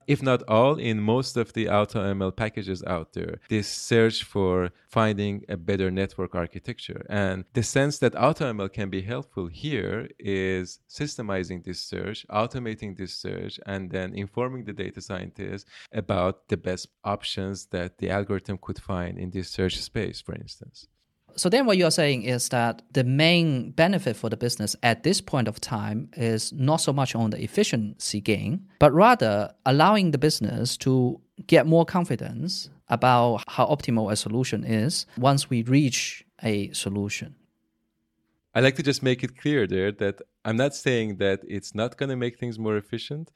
if not all in most of the auto ml packages out there this search for Finding a better network architecture, and the sense that AutoML can be helpful here is systemizing this search, automating this search, and then informing the data scientists about the best options that the algorithm could find in this search space. For instance. So then, what you are saying is that the main benefit for the business at this point of time is not so much on the efficiency gain, but rather allowing the business to get more confidence. About how optimal a solution is once we reach a solution. I'd like to just make it clear there that I'm not saying that it's not going to make things more efficient.